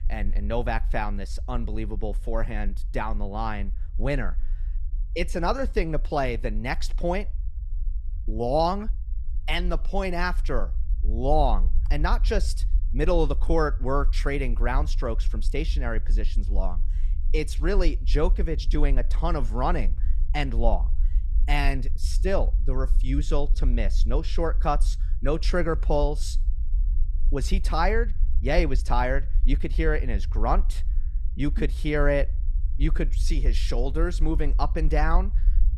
and and Novak found this unbelievable forehand down the line winner. It's another thing to play the next point long, and the point after long, and not just middle of the court. We're trading ground strokes from stationary positions long. It's really Djokovic doing a ton of running and long. And still, the refusal to miss—no shortcuts, no trigger pulls. Was he tired? Yeah, he was tired. You could hear it in his grunt. You could hear it. You could see his shoulders moving up and down